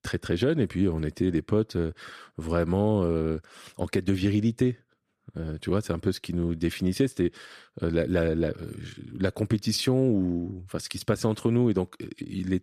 très très jeune et puis on était des potes euh, vraiment euh, en quête de virilité. Euh, tu vois, c'est un peu ce qui nous définissait, c'était euh, la la la la compétition ou enfin ce qui se passait entre nous et donc il